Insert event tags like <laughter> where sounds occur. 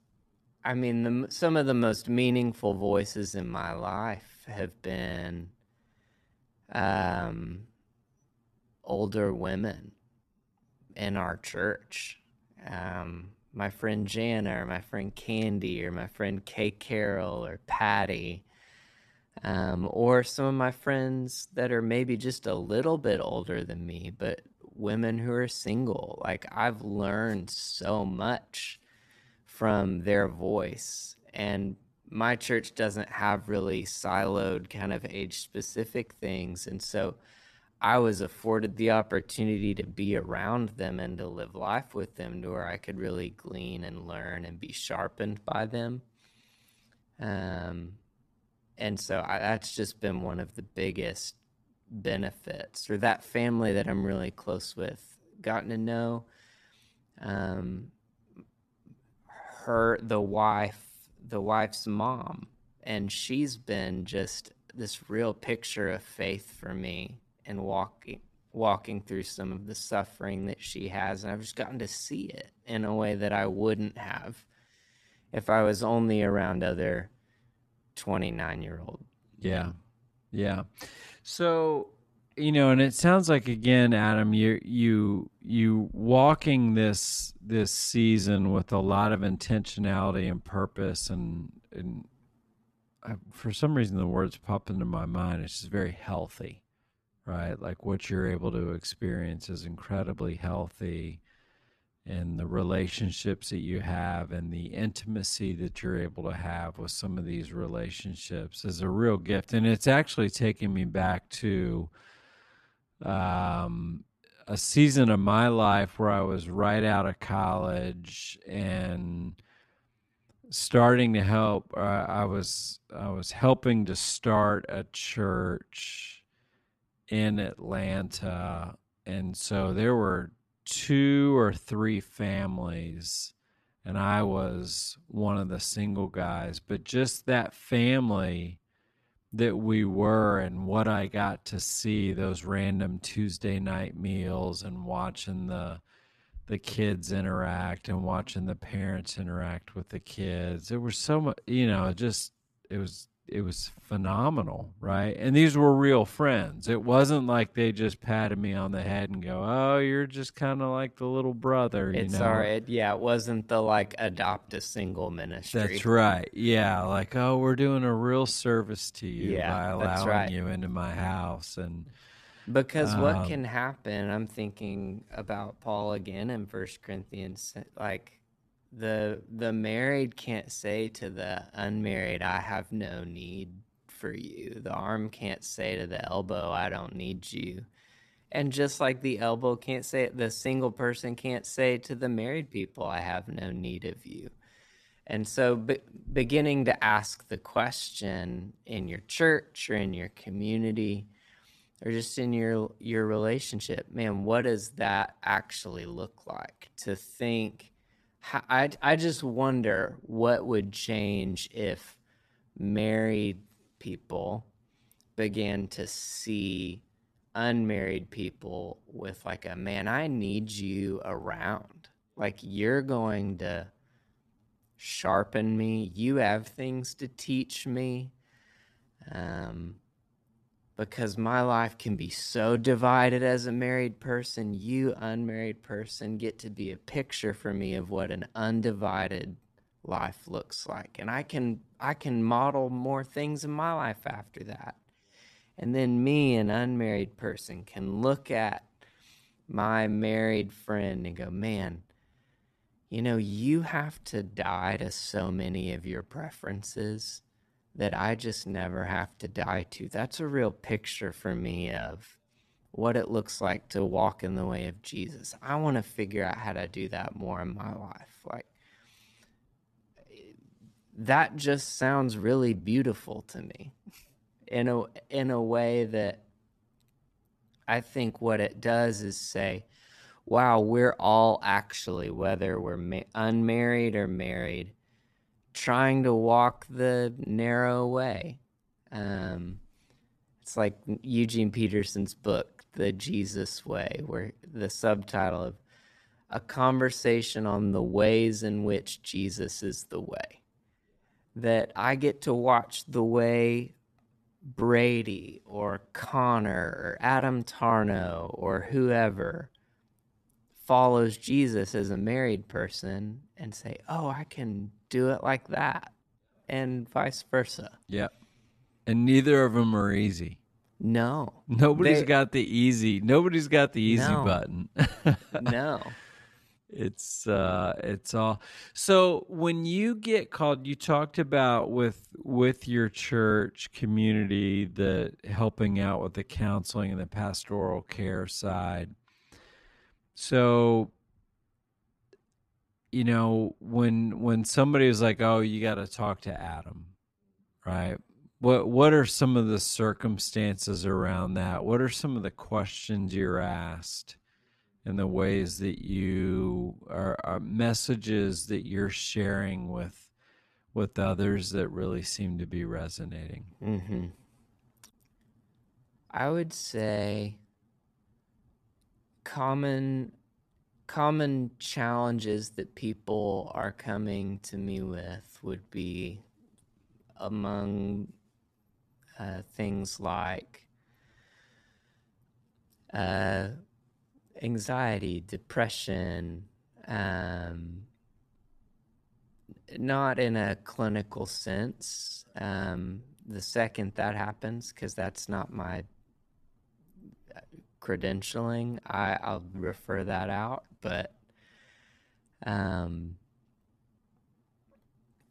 I mean, the, some of the most meaningful voices in my life have been um, older women in our church. Um, my friend Jana, or my friend Candy, or my friend Kay Carroll, or Patty. Um, or some of my friends that are maybe just a little bit older than me, but women who are single. Like I've learned so much from their voice, and my church doesn't have really siloed kind of age-specific things, and so I was afforded the opportunity to be around them and to live life with them, to where I could really glean and learn and be sharpened by them. Um, and so I, that's just been one of the biggest benefits. Or that family that I'm really close with, gotten to know um, her, the wife, the wife's mom. And she's been just this real picture of faith for me, and walking walking through some of the suffering that she has, and I've just gotten to see it in a way that I wouldn't have if I was only around other twenty nine year old. Yeah, yeah. So you know, and it sounds like again, Adam, you you you walking this this season with a lot of intentionality and purpose, and, and for some reason the words pop into my mind. It's just very healthy, right? Like what you're able to experience is incredibly healthy. And the relationships that you have, and the intimacy that you're able to have with some of these relationships, is a real gift. And it's actually taking me back to um, a season of my life where I was right out of college and starting to help. Uh, I was I was helping to start a church in Atlanta, and so there were two or three families, and I was one of the single guys. But just that family that we were, and what I got to see those random Tuesday night meals, and watching the the kids interact and watching the parents interact with the kids. It was so much you know, just it was it was phenomenal, right? And these were real friends. It wasn't like they just patted me on the head and go, Oh, you're just kinda like the little brother. You it's know? Our, it, Yeah, it wasn't the like adopt a single ministry. That's right. Yeah. Like, oh, we're doing a real service to you yeah, by allowing right. you into my house. And because um, what can happen, I'm thinking about Paul again in first Corinthians, like the the married can't say to the unmarried, I have no need for you. The arm can't say to the elbow, I don't need you and just like the elbow can't say, it, the single person can't say it to the married people, "I have no need of you." And so, be- beginning to ask the question in your church or in your community, or just in your your relationship, man, what does that actually look like? To think, I, I just wonder what would change if married people began to see unmarried people with like a man, I need you around. Like you're going to sharpen me. You have things to teach me. Um, because my life can be so divided as a married person, you unmarried person, get to be a picture for me of what an undivided life looks like. And I can I can model more things in my life after that. And then me, an unmarried person, can look at my married friend and go, man, you know, you have to die to so many of your preferences that I just never have to die to. That's a real picture for me of what it looks like to walk in the way of Jesus. I want to figure out how to do that more in my life. Like that just sounds really beautiful to me. <laughs> In a, in a way that I think what it does is say, wow, we're all actually, whether we're ma- unmarried or married, trying to walk the narrow way. Um, it's like Eugene Peterson's book, The Jesus Way, where the subtitle of a conversation on the ways in which Jesus is the way, that I get to watch the way Brady or Connor or Adam Tarno or whoever follows Jesus as a married person and say, oh, I can do it like that, and vice versa. Yep and neither of them are easy no nobody's got the easy nobody's got the easy no, button <laughs> no it's uh it's all so when you get called you talked about with with your church community the helping out with the counseling and the pastoral care side so you know when when somebody is like oh you gotta talk to adam right what what are some of the circumstances around that what are some of the questions you're asked and the ways that you are messages that you're sharing with with others that really seem to be resonating? Mm-hmm. I would say common, common challenges that people are coming to me with would be among, uh, things like, uh, anxiety, depression, um, not in a clinical sense. Um, the second that happens, cause that's not my credentialing. I I'll refer that out, but, um,